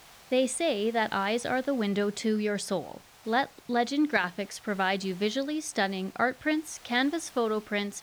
They say that eyes are the window to your soul. Let Legend Graphics provide you visually stunning art prints, canvas photo prints,